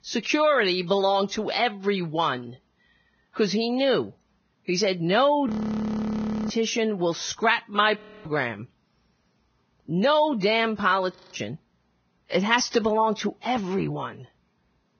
Security belonged to everyone. Cause he knew. He said, No politician will scrap my program. No damn politician. It has to belong to everyone.